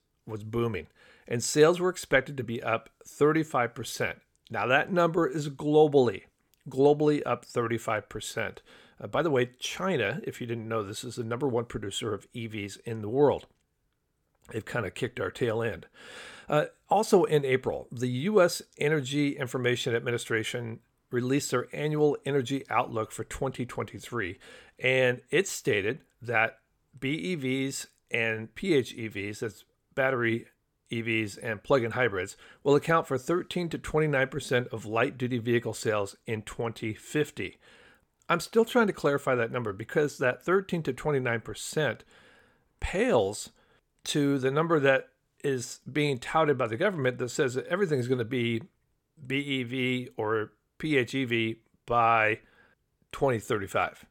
was booming and sales were expected to be up 35%. Now, that number is globally. Globally up 35%. Uh, by the way, China, if you didn't know this, is the number one producer of EVs in the world. They've kind of kicked our tail end. Uh, also in April, the U.S. Energy Information Administration released their annual energy outlook for 2023. And it stated that BEVs and PHEVs, that's battery. EVs and plug in hybrids will account for 13 to 29% of light duty vehicle sales in 2050. I'm still trying to clarify that number because that 13 to 29% pales to the number that is being touted by the government that says that everything is going to be BEV or PHEV by